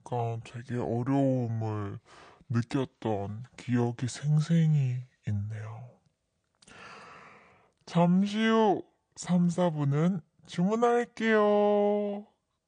되게 어려움을 느꼈던 기억이 생생히 있네요. 잠시 후 3, 4부는 주문할게요.